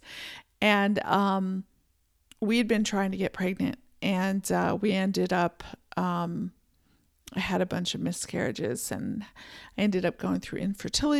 and um, we had been trying to get pregnant and uh, we ended up. Um, I had a bunch of miscarriages and I ended up going through